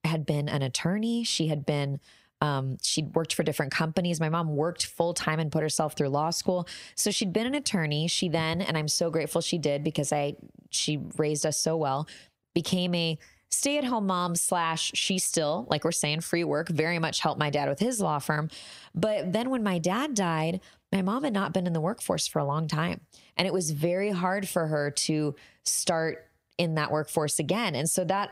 had been an attorney. She had been, um she'd worked for different companies my mom worked full time and put herself through law school so she'd been an attorney she then and i'm so grateful she did because i she raised us so well became a stay at home mom slash she still like we're saying free work very much helped my dad with his law firm but then when my dad died my mom had not been in the workforce for a long time and it was very hard for her to start in that workforce again and so that